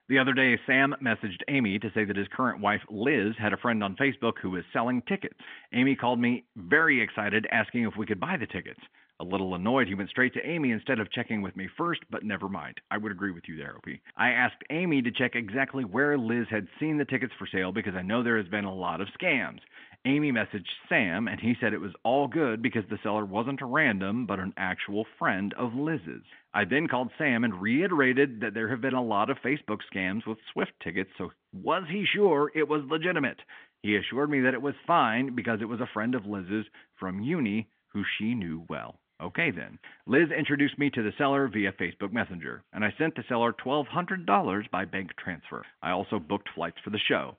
the other day sam messaged amy to say that his current wife liz had a friend on facebook who was selling tickets amy called me very excited asking if we could buy the tickets a little annoyed he went straight to amy instead of checking with me first but never mind i would agree with you there opie i asked amy to check exactly where liz had seen the tickets for sale because i know there has been a lot of scams amy messaged sam and he said it was all good because the seller wasn't a random but an actual friend of liz's i then called sam and reiterated that there have been a lot of facebook scams with Swift tickets, so was he sure it was legitimate? He assured me that it was fine because it was a friend of Liz's from uni who she knew well. Okay, then. Liz introduced me to the seller via Facebook Messenger, and I sent the seller $1,200 by bank transfer. I also booked flights for the show.